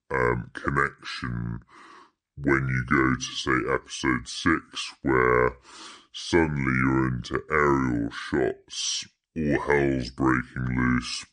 um, connection when you go to, say, episode six, where suddenly you're into aerial shots, all hell's breaking loose,